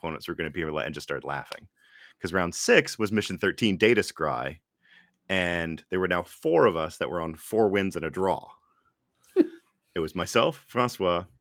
were going to be, and just started laughing because round six was mission thirteen data scry, and there were now four of us that were on four wins and a draw. It was myself, Francois,